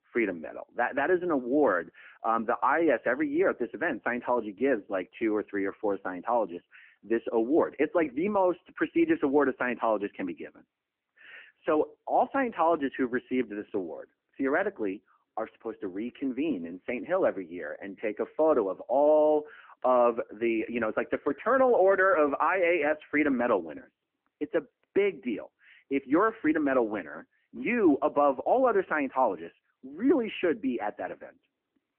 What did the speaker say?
Freedom Medal. That, that is an award. Um, the IAS every year at this event, Scientology gives like two or three or four Scientologists this award. It's like the most prestigious award a Scientologist can be given. So, all Scientologists who've received this award theoretically are supposed to reconvene in St. Hill every year and take a photo of all of the, you know, it's like the fraternal order of IAS Freedom Medal winners. It's a Big deal. If you're a Freedom Medal winner, you, above all other Scientologists, really should be at that event.